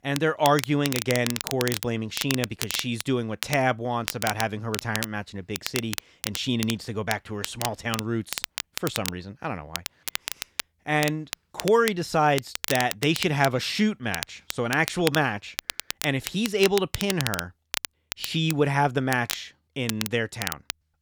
And they're arguing again. Corey is blaming Sheena because she's doing what Tab wants about having her retirement match in a big city. And Sheena needs to go back to her small town roots for some reason. I don't know why. And corey decides that they should have a shoot match so an actual match and if he's able to pin her she would have the match in their town